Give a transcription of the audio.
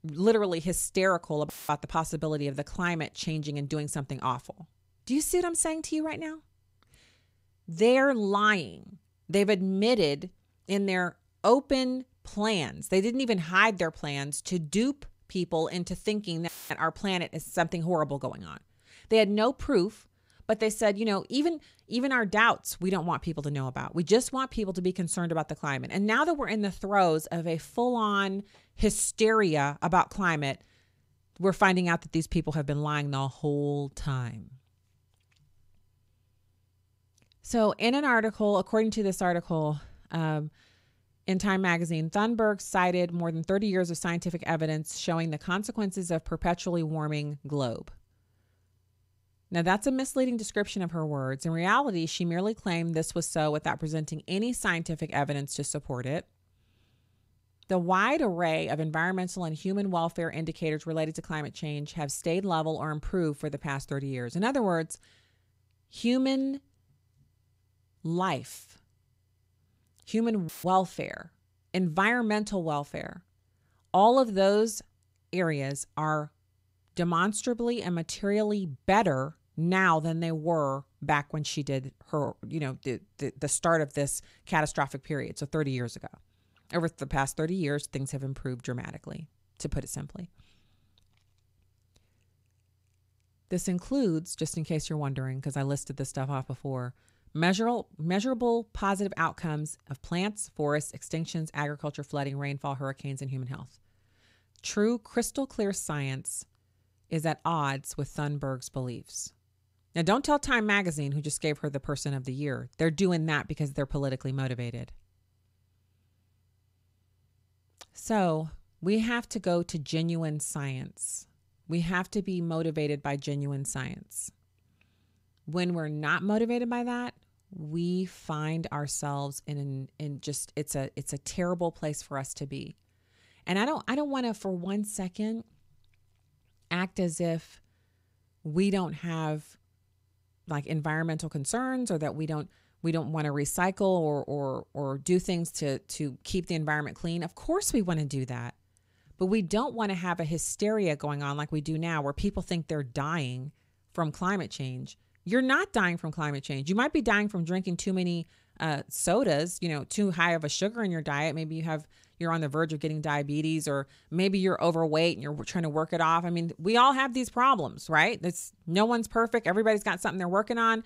literally hysterical about the possibility of the climate changing and doing something awful. Do you see what I'm saying to you right now? They're lying. They've admitted in their open plans. They didn't even hide their plans to dupe people into thinking that our planet is something horrible going on. They had no proof, but they said, you know, even even our doubts, we don't want people to know about. We just want people to be concerned about the climate. And now that we're in the throes of a full-on hysteria about climate, we're finding out that these people have been lying the whole time. So, in an article, according to this article, um in Time magazine Thunberg cited more than 30 years of scientific evidence showing the consequences of perpetually warming globe. Now that's a misleading description of her words. In reality, she merely claimed this was so without presenting any scientific evidence to support it. The wide array of environmental and human welfare indicators related to climate change have stayed level or improved for the past 30 years. In other words, human life, human welfare Environmental welfare, all of those areas are demonstrably and materially better now than they were back when she did her, you know, the, the start of this catastrophic period. So, 30 years ago. Over the past 30 years, things have improved dramatically, to put it simply. This includes, just in case you're wondering, because I listed this stuff off before. Measurable, measurable positive outcomes of plants, forests, extinctions, agriculture, flooding, rainfall, hurricanes, and human health. True, crystal clear science is at odds with Thunberg's beliefs. Now, don't tell Time Magazine, who just gave her the person of the year, they're doing that because they're politically motivated. So, we have to go to genuine science. We have to be motivated by genuine science. When we're not motivated by that, we find ourselves in, in in just it's a it's a terrible place for us to be and i don't i don't want to for one second act as if we don't have like environmental concerns or that we don't we don't want to recycle or or or do things to to keep the environment clean of course we want to do that but we don't want to have a hysteria going on like we do now where people think they're dying from climate change you're not dying from climate change you might be dying from drinking too many uh, sodas you know too high of a sugar in your diet maybe you have you're on the verge of getting diabetes or maybe you're overweight and you're trying to work it off i mean we all have these problems right it's, no one's perfect everybody's got something they're working on